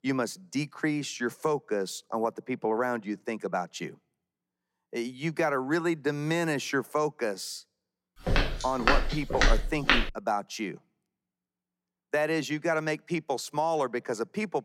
You must decrease your focus on what the people around you think about you, you've got to really diminish your focus on what people are thinking about you. That is, you've got to make people smaller because a people